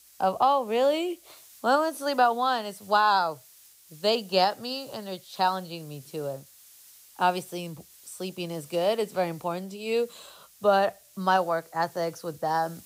of, oh, really? Well, I went sleep at one. It's wow. They get me and they're challenging me to it. Obviously. Sleeping is good, it's very important to you. But my work ethics with them